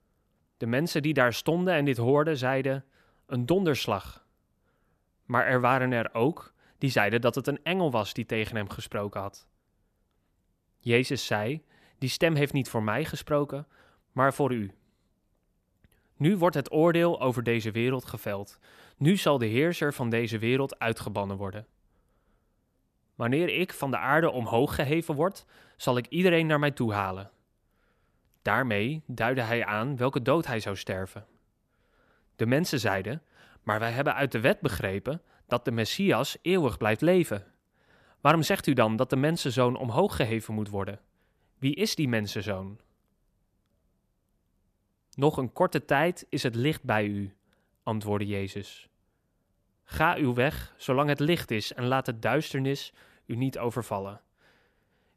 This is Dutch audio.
De mensen die daar stonden en dit hoorden zeiden: Een donderslag. Maar er waren er ook die zeiden dat het een engel was die tegen hem gesproken had. Jezus zei: Die stem heeft niet voor mij gesproken. Maar voor u. Nu wordt het oordeel over deze wereld geveld. Nu zal de heerser van deze wereld uitgebannen worden. Wanneer ik van de aarde omhoog geheven word, zal ik iedereen naar mij toe halen. Daarmee duidde hij aan welke dood hij zou sterven. De mensen zeiden: Maar wij hebben uit de wet begrepen dat de messias eeuwig blijft leven. Waarom zegt u dan dat de mensenzoon omhoog geheven moet worden? Wie is die mensenzoon? Nog een korte tijd is het licht bij u, antwoordde Jezus. Ga uw weg zolang het licht is en laat de duisternis u niet overvallen.